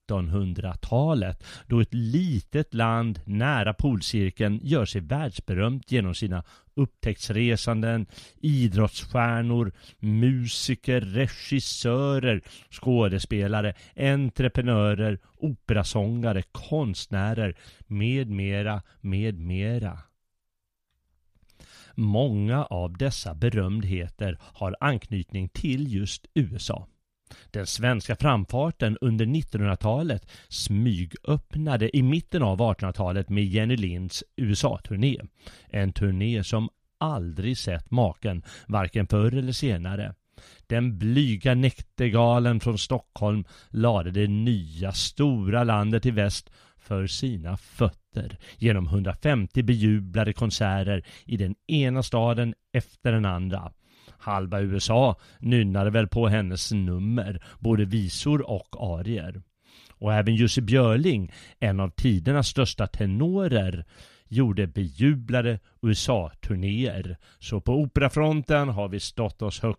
1900-talet. Då ett litet land nära polcirkeln gör sig världsberömt genom sina upptäcktsresanden, idrottsstjärnor, musiker, regissörer, skådespelare, entreprenörer, operasångare, konstnärer med mera, med mera. Många av dessa berömdheter har anknytning till just USA. Den svenska framfarten under 1900-talet smygöppnade i mitten av 1800-talet med Jenny Linds USA-turné. En turné som aldrig sett maken, varken förr eller senare. Den blyga näktergalen från Stockholm lade det nya stora landet i väst för sina fötter genom 150 bejublade konserter i den ena staden efter den andra. Halva USA nynnade väl på hennes nummer, både visor och arier. Och även Jussi Björling, en av tidernas största tenorer, gjorde bejublade USA-turnéer. Så på operafronten har vi stått oss